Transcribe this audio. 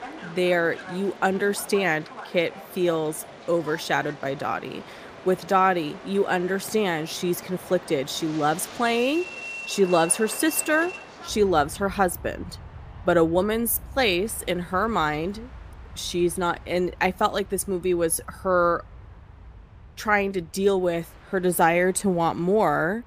there you understand Kit feels overshadowed by Dottie. With Dottie, you understand she's conflicted, she loves playing. She loves her sister. She loves her husband. But a woman's place in her mind, she's not. And I felt like this movie was her trying to deal with her desire to want more,